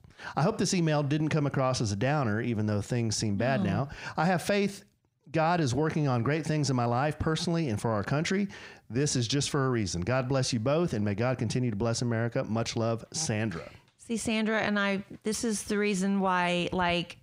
I hope this email didn't come across as a downer, even though things seem bad uh-huh. now. I have faith. God is working on great things in my life personally and for our country. This is just for a reason. God bless you both and may God continue to bless America. Much love, Sandra. See, Sandra, and I, this is the reason why, like,